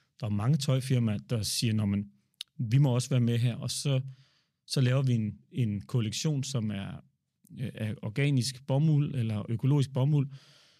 Der er mange tøjfirmaer, der siger, når man, vi må også være med her, og så, så laver vi en, en kollektion, som er, er organisk bomuld, eller økologisk bomuld, øh,